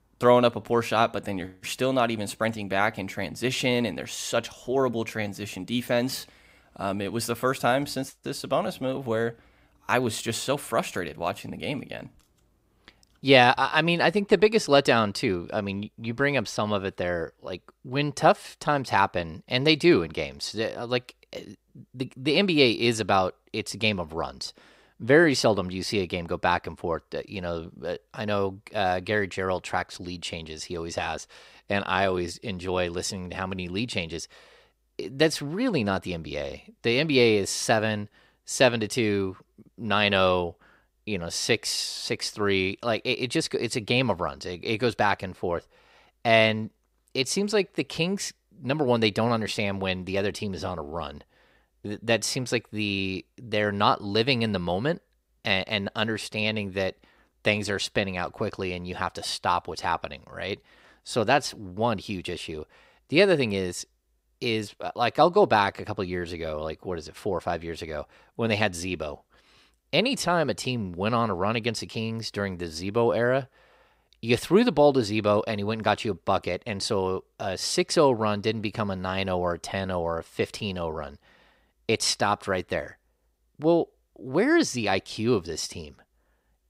throwing up a poor shot, but then you're still not even sprinting back in transition. And there's such horrible transition defense. Um, it was the first time since this bonus move where I was just so frustrated watching the game again. Yeah, I mean, I think the biggest letdown, too, I mean, you bring up some of it there like when tough times happen and they do in games like the, the NBA is about it's a game of runs. Very seldom do you see a game go back and forth. You know, I know uh, Gary Gerald tracks lead changes, he always has, and I always enjoy listening to how many lead changes. That's really not the NBA. The NBA is seven, seven to two, nine, oh, you know, six, six, three. Like it it just, it's a game of runs. It, It goes back and forth. And it seems like the Kings, number one, they don't understand when the other team is on a run that seems like the they're not living in the moment and, and understanding that things are spinning out quickly and you have to stop what's happening right so that's one huge issue the other thing is is like i'll go back a couple of years ago like what is it four or five years ago when they had zebo anytime a team went on a run against the kings during the zebo era you threw the ball to zebo and he went and got you a bucket and so a 60 run didn't become a 90 or a 10 or a 150 run it stopped right there well where is the iq of this team